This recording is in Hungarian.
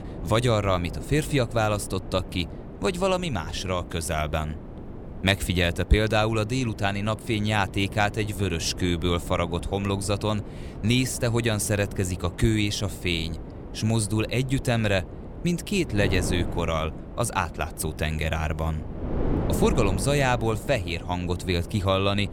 vagy arra, amit a férfiak választottak ki, vagy valami másra a közelben. Megfigyelte például a délutáni napfény játékát egy vörös kőből faragott homlokzaton, nézte, hogyan szeretkezik a kő és a fény, s mozdul együttemre, mint két legyező koral az átlátszó tengerárban. A forgalom zajából fehér hangot vélt kihallani,